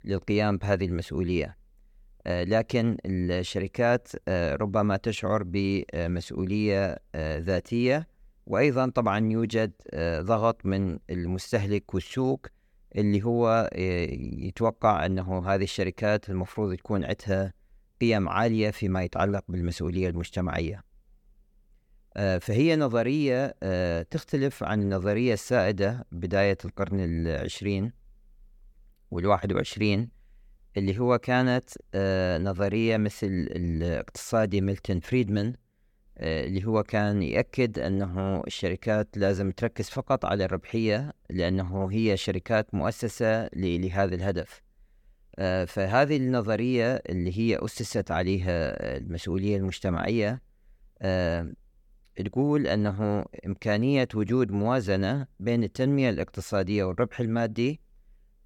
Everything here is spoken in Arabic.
للقيام بهذه المسؤولية لكن الشركات ربما تشعر بمسؤولية ذاتية وايضا طبعا يوجد ضغط من المستهلك والسوق اللي هو يتوقع انه هذه الشركات المفروض تكون عندها قيم عاليه فيما يتعلق بالمسؤوليه المجتمعيه فهي نظرية تختلف عن النظرية السائدة بداية القرن العشرين والواحد وعشرين اللي هو كانت نظرية مثل الاقتصادي ميلتون فريدمان اللي هو كان يأكد أنه الشركات لازم تركز فقط على الربحية لأنه هي شركات مؤسسة لهذا الهدف فهذه النظرية اللي هي أسست عليها المسؤولية المجتمعية تقول أنه إمكانية وجود موازنة بين التنمية الاقتصادية والربح المادي